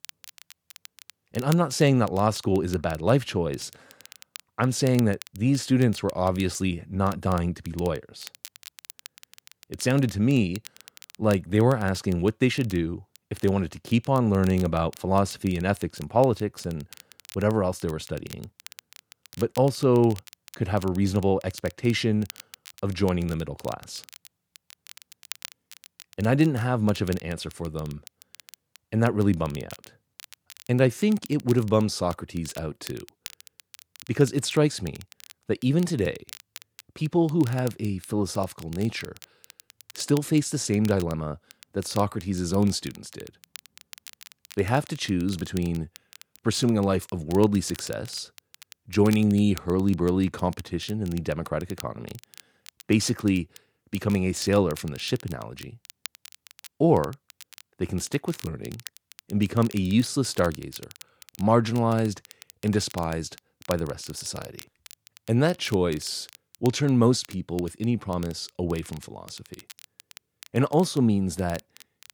And I'm not saying that law school is a bad life choice. I'm saying that these students were obviously not dying to be lawyers. It sounded to me like they were asking what they should do. If they wanted to keep on learning about philosophy and ethics and politics and whatever else they were studying, but also could have a reasonable expectation of joining the middle class. And I didn't have much of an answer for them, and that really bummed me out. And I think it would have bummed Socrates out too, because it strikes me that even today, people who have a philosophical nature still face the same dilemma. That Socrates' own students did. They have to choose between pursuing a life of worldly success, joining the hurly burly competition in the democratic economy, basically becoming a sailor from the ship analogy, or they can stick with learning and become a useless stargazer, marginalized and despised by the rest of society. And that choice will turn most people with any promise away from philosophy. And also means that